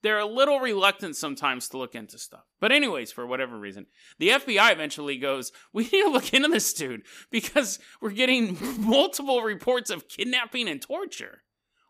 they're a little reluctant sometimes to look into stuff. But, anyways, for whatever reason, the FBI eventually goes, We need to look into this dude because we're getting multiple reports of kidnapping and torture.